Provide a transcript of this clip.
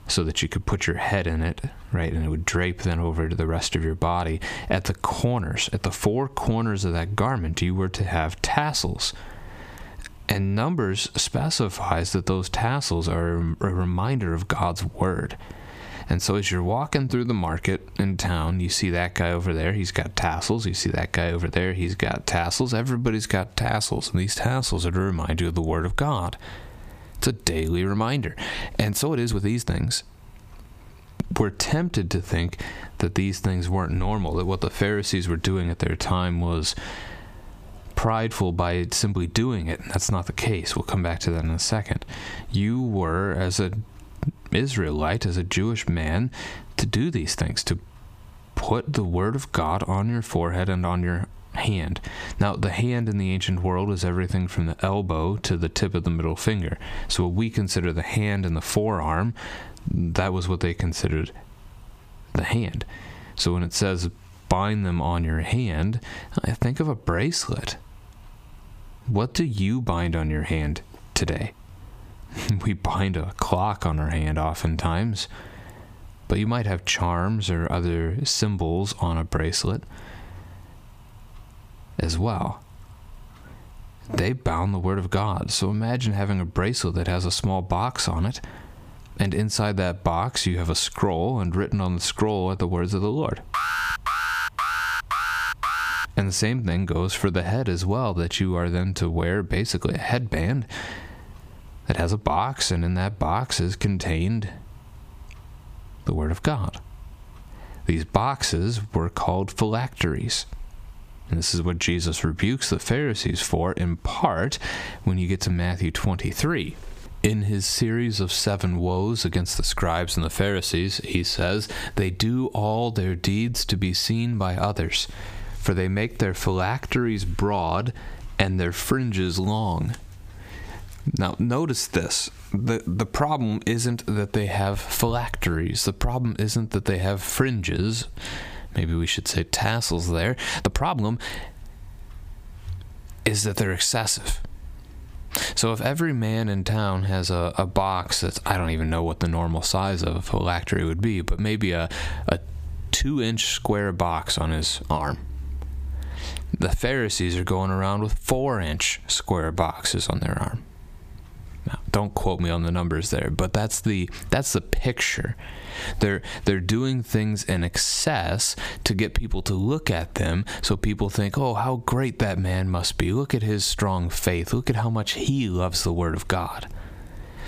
so that you could put your head in it, right? And it would drape then over to the rest of your body. At the corners, at the four corners of that garment, you were to have tassels. And Numbers specifies that those tassels are a reminder of God's Word. And so as you're walking through the market in town, you see that guy over there, he's got tassels. You see that guy over there, he's got tassels. Everybody's got tassels. And these tassels are to remind you of the Word of God. It's a daily reminder. And so it is with these things. We're tempted to think that these things weren't normal, that what the Pharisees were doing at their time was. Prideful by simply doing it. That's not the case. We'll come back to that in a second. You were, as a Israelite, as a Jewish man, to do these things, to put the word of God on your forehead and on your hand. Now, the hand in the ancient world is everything from the elbow to the tip of the middle finger. So, what we consider the hand and the forearm, that was what they considered the hand. So, when it says bind them on your hand, think of a bracelet. What do you bind on your hand today? We bind a clock on our hand oftentimes, but you might have charms or other symbols on a bracelet as well. They bound the Word of God. So imagine having a bracelet that has a small box on it, and inside that box you have a scroll, and written on the scroll are the words of the Lord and the same thing goes for the head as well that you are then to wear basically a headband that has a box and in that box is contained the word of god these boxes were called phylacteries and this is what jesus rebukes the pharisees for in part when you get to matthew 23 in his series of seven woes against the scribes and the pharisees he says they do all their deeds to be seen by others for they make their phylacteries broad and their fringes long. Now, notice this. The, the problem isn't that they have phylacteries. The problem isn't that they have fringes. Maybe we should say tassels there. The problem is that they're excessive. So, if every man in town has a, a box that's, I don't even know what the normal size of a phylactery would be, but maybe a, a two inch square box on his arm. The Pharisees are going around with four inch square boxes on their arm. Now, don't quote me on the numbers there, but that's the, that's the picture. They're, they're doing things in excess to get people to look at them so people think, oh, how great that man must be. Look at his strong faith. Look at how much he loves the Word of God.